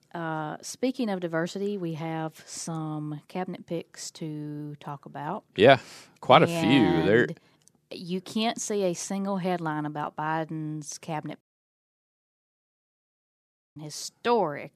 speaking of diversity, we have some cabinet picks to talk about. Yeah, quite a and few. They're... You can't see a single headline about Biden's cabinet and